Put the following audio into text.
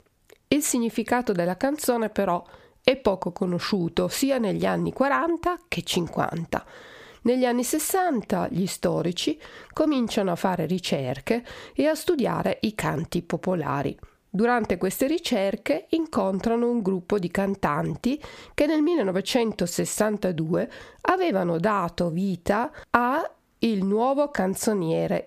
Il significato della canzone, però, è poco conosciuto sia negli anni 40 che 50. Negli anni 60, gli storici cominciano a fare ricerche e a studiare i canti popolari. Durante queste ricerche incontrano un gruppo di cantanti che nel 1962 avevano dato vita a Il Nuovo Canzoniere